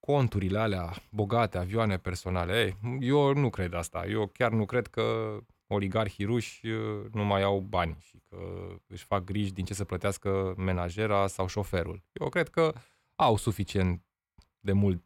conturile alea bogate, avioane personale. Ei, eu nu cred asta. Eu chiar nu cred că oligarhii ruși nu mai au bani și că își fac griji din ce să plătească menajera sau șoferul. Eu cred că au suficient de